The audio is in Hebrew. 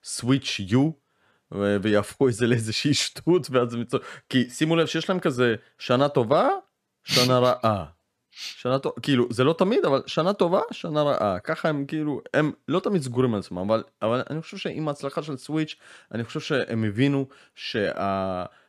switch you ויהפכו איזה לאיזה שהיא שטות ואז זה מצוין כי שימו לב שיש להם כזה שנה טובה שנה רעה. שנה טובה, כאילו זה לא תמיד אבל שנה טובה שנה רעה ככה הם כאילו הם לא תמיד סגורים על עצמם אבל אבל אני חושב שעם הצלחה של סוויץ' אני חושב שהם הבינו